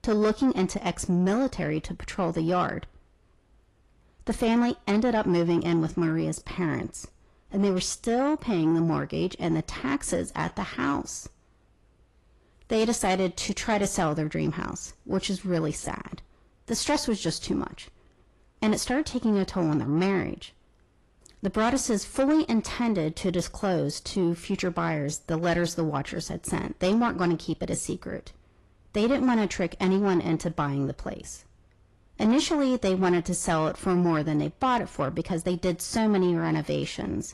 To looking into ex military to patrol the yard. The family ended up moving in with Maria's parents, and they were still paying the mortgage and the taxes at the house. They decided to try to sell their dream house, which is really sad. The stress was just too much, and it started taking a toll on their marriage. The Broaddasses fully intended to disclose to future buyers the letters the Watchers had sent, they weren't going to keep it a secret. They didn't want to trick anyone into buying the place. Initially, they wanted to sell it for more than they bought it for because they did so many renovations.